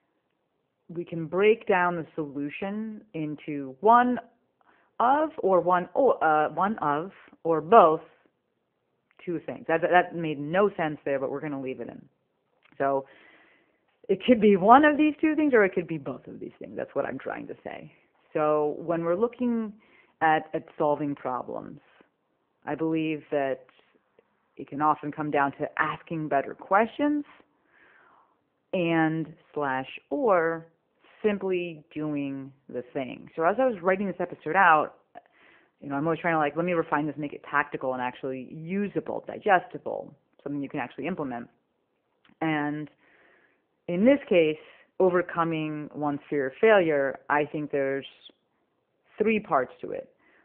we can break down the solution into one of or one or, uh one of or both two things that, that made no sense there but we're going to leave it in so it could be one of these two things or it could be both of these things that's what i'm trying to say so when we're looking at, at solving problems i believe that it can often come down to asking better questions and slash or simply doing the thing so as i was writing this episode out you know i'm always trying to like let me refine this and make it tactical and actually usable digestible something you can actually implement and in this case overcoming one's fear of failure i think there's three parts to it